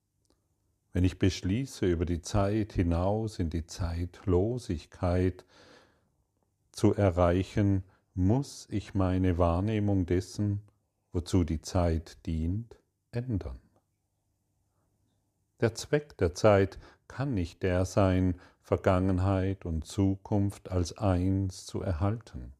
Wenn ich beschließe, über die Zeit hinaus in die Zeitlosigkeit zu erreichen, muss ich meine Wahrnehmung dessen, wozu die Zeit dient, ändern. Der Zweck der Zeit kann nicht der sein, Vergangenheit und Zukunft als eins zu erhalten.